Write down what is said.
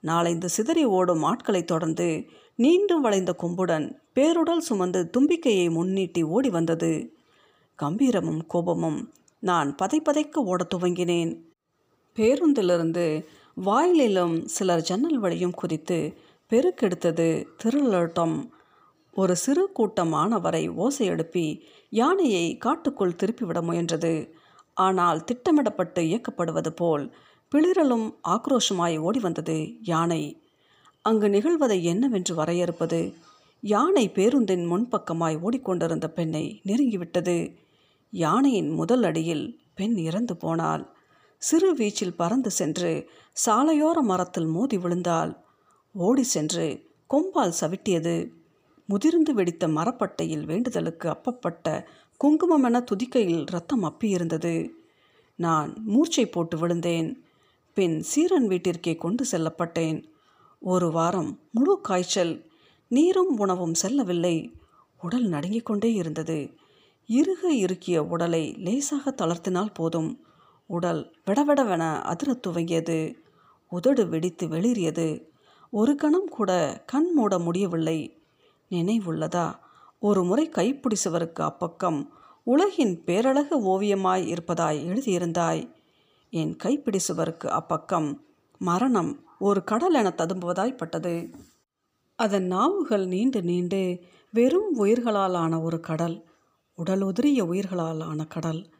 நாளைந்து சிதறி ஓடும் ஆட்களைத் தொடர்ந்து நீண்டும் வளைந்த கொம்புடன் பேருடல் சுமந்து தும்பிக்கையை முன்னீட்டி ஓடி வந்தது கம்பீரமும் கோபமும் நான் பதைப்பதைக்க ஓடத் துவங்கினேன் பேருந்திலிருந்து வாயிலிலும் சிலர் ஜன்னல் வழியும் குதித்து பெருக்கெடுத்தது திருளட்டம் ஒரு சிறு கூட்டம் கூட்டமானவரை ஓசையடுப்பி யானையை காட்டுக்குள் திருப்பிவிட முயன்றது ஆனால் திட்டமிடப்பட்டு இயக்கப்படுவது போல் பிளிரலும் ஆக்ரோஷமாய் ஓடிவந்தது யானை அங்கு நிகழ்வதை என்னவென்று வரையறுப்பது யானை பேருந்தின் முன்பக்கமாய் ஓடிக்கொண்டிருந்த பெண்ணை நெருங்கிவிட்டது யானையின் முதல் அடியில் பெண் இறந்து போனால் சிறுவீச்சில் பறந்து சென்று சாலையோர மரத்தில் மோதி விழுந்தால் ஓடி சென்று கொம்பால் சவிட்டியது முதிர்ந்து வெடித்த மரப்பட்டையில் வேண்டுதலுக்கு அப்பப்பட்ட குங்குமமென துதிக்கையில் இரத்தம் அப்பியிருந்தது நான் மூர்ச்சை போட்டு விழுந்தேன் பின் சீரன் வீட்டிற்கே கொண்டு செல்லப்பட்டேன் ஒரு வாரம் முழு காய்ச்சல் நீரும் உணவும் செல்லவில்லை உடல் நடுங்கிக் இருந்தது இருக இருக்கிய உடலை லேசாக தளர்த்தினால் போதும் உடல் விடவிடவென அதிர துவங்கியது உதடு வெடித்து வெளிறியது ஒரு கணம் கூட கண் மூட முடியவில்லை நினைவுள்ளதா ஒரு முறை கைப்பிடிசுவருக்கு அப்பக்கம் உலகின் பேரழக ஓவியமாய் இருப்பதாய் எழுதியிருந்தாய் என் கைப்பிடிசுவருக்கு அப்பக்கம் மரணம் ஒரு கடல் எனத் ததும்புவதாய்ப்பட்டது அதன் நாவுகள் நீண்டு நீண்டு வெறும் உயிர்களாலான ஒரு கடல் உடல் உதிரிய உயிர்களாலான கடல்